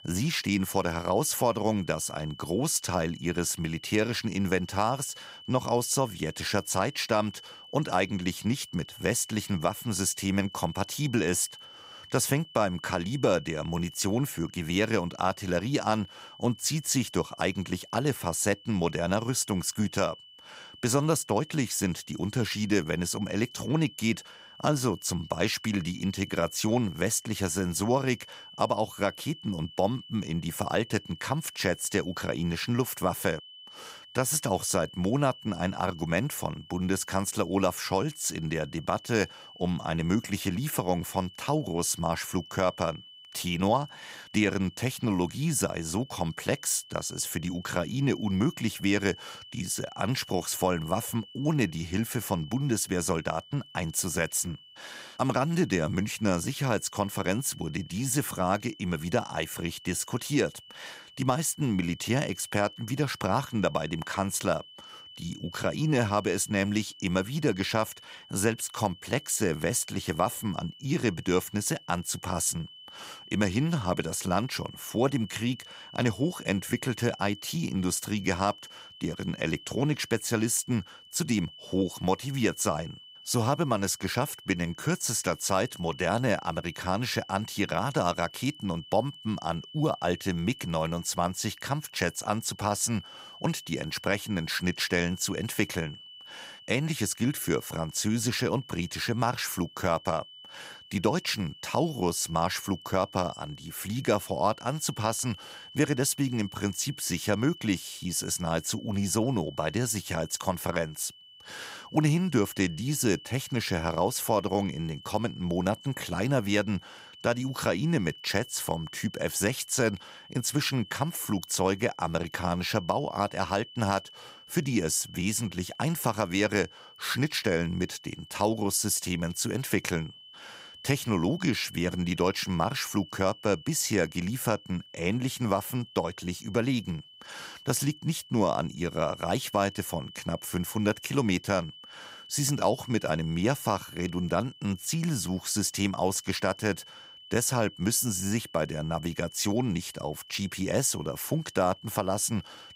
Sie stehen vor der Herausforderung, dass ein Großteil ihres militärischen Inventars noch aus sowjetischer Zeit stammt und eigentlich nicht mit westlichen Waffensystemen kompatibel ist. Das fängt beim Kaliber der Munition für Gewehre und Artillerie an und zieht sich durch eigentlich alle Facetten moderner Rüstungsgüter. Besonders deutlich sind die Unterschiede, wenn es um Elektronik geht, also zum Beispiel die Integration westlicher Sensorik, aber auch Raketen und Bomben in die veralteten Kampfjets der ukrainischen Luftwaffe. Das ist auch seit Monaten ein Argument von Bundeskanzler Olaf Scholz in der Debatte um eine mögliche Lieferung von Taurus Marschflugkörpern. Tenor, deren Technologie sei so komplex, dass es für die Ukraine unmöglich wäre, diese anspruchsvollen Waffen ohne die Hilfe von Bundeswehrsoldaten einzusetzen. Am Rande der Münchner Sicherheitskonferenz wurde diese Frage immer wieder eifrig diskutiert. Die meisten Militärexperten widersprachen dabei dem Kanzler. Die Ukraine habe es nämlich immer wieder geschafft, selbst komplexe westliche Waffen an ihre Bedürfnisse anzupassen. Immerhin habe das Land schon vor dem Krieg eine hochentwickelte IT-Industrie gehabt, deren Elektronikspezialisten zudem hoch motiviert seien. So habe man es geschafft, binnen kürzester Zeit moderne amerikanische Anti-Radar-Raketen und Bomben an uralte MiG-29-Kampfjets anzupassen und die entsprechenden Schnittstellen zu entwickeln. Ähnliches gilt für französische und britische Marschflugkörper. Die deutschen Taurus-Marschflugkörper an die Flieger vor Ort anzupassen, wäre deswegen im Prinzip sicher möglich, hieß es nahezu unisono bei der Sicherheitskonferenz. Ohnehin dürfte diese technische Herausforderung in den kommenden Monaten kleiner werden, da die Ukraine mit Jets vom Typ F-16 inzwischen Kampfflugzeuge amerikanischer Bauart erhalten hat, für die es wesentlich einfacher wäre, Schnittstellen mit den Taurus-Systemen zu entwickeln. Technologisch wären die deutschen Marschflugkörper bisher gelieferten ähnlichen Waffen deutlich überlegen. Das liegt nicht nur an ihrer Reichweite von knapp 500 Kilometern. Sie sind auch mit einem mehrfach redundanten Zielsuchsystem ausgestattet, Deshalb müssen Sie sich bei der Navigation nicht auf GPS oder Funkdaten verlassen,